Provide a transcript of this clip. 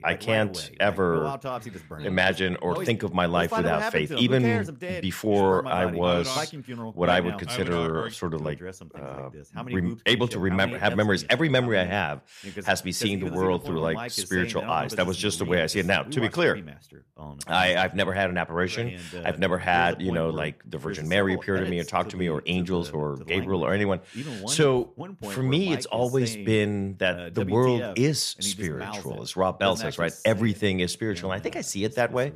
I can't ever imagine or think of my life without faith. Even before I was. What I would consider sort of like uh, re- able to remember have memories. Every memory I have has to be seeing the world through like spiritual eyes. That was just the way I see it. Now, to be clear, I have never had an apparition. I've never had you know like the Virgin Mary appear to me or talk to me or angels or Gabriel or anyone. So for me, it's always been that the world is spiritual, as Rob Bell says. Right, everything is spiritual. And I think I see it that way.